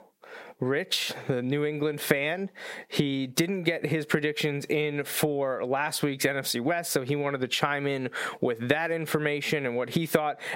Rich, the New England fan. He didn't get his predictions in for last week's NFC West, so he wanted to chime in with that information and what he thought.